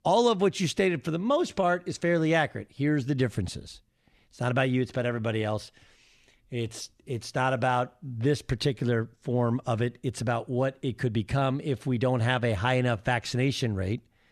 all of what you stated for the most part is fairly accurate. Here's the differences. It's not about you, it's about everybody else it's it's not about this particular form of it it's about what it could become if we don't have a high enough vaccination rate